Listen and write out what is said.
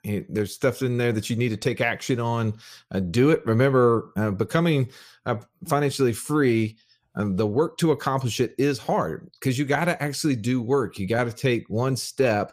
There's stuff in there that you need to take action on. Uh, do it. Remember, uh, becoming uh, financially free, uh, the work to accomplish it is hard because you got to actually do work. You got to take one step